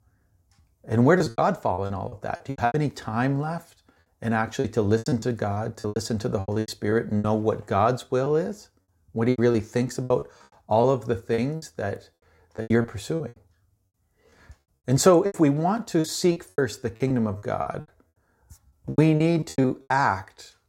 And where does God fall in all of that? Do you have any time left and actually to listen to God, to listen to the Holy Spirit and know what God's will is? What he really thinks about all of the things that, that you're pursuing? And so, if we want to seek first the kingdom of God, we need to act